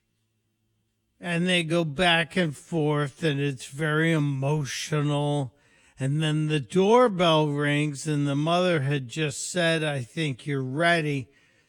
and they go back and forth, and it's very emotional. And then the doorbell rings, and the mother had just said, I think you're ready.